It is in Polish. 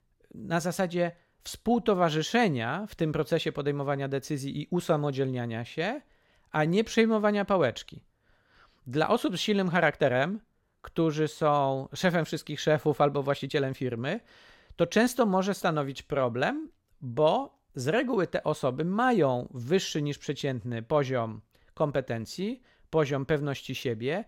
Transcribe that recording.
na zasadzie współtowarzyszenia w tym procesie podejmowania decyzji i usamodzielniania się, a nie przejmowania pałeczki. Dla osób z silnym charakterem, którzy są szefem wszystkich szefów albo właścicielem firmy, to często może stanowić problem, bo z reguły te osoby mają wyższy niż przeciętny poziom kompetencji, poziom pewności siebie